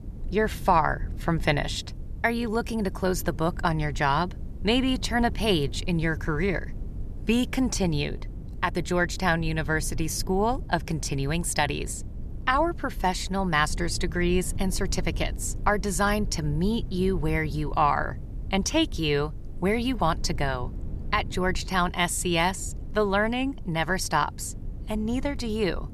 you're far from finished. Are you looking to close the book on your job? maybe turn a page in your career be continued at the Georgetown University School of Continuing Studies our professional master's degrees and certificates are designed to meet you where you are and take you where you want to go at Georgetown SCS the learning never stops and neither do you